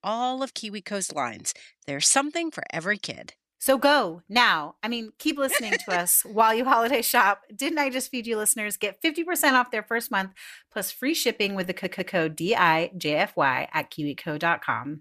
all of KiwiCo's lines. There's something for every kid. So go now. I mean, keep listening to us while you holiday shop. Didn't I Just Feed You listeners get 50% off their first month plus free shipping with the code DIJFY at Kiwico.com.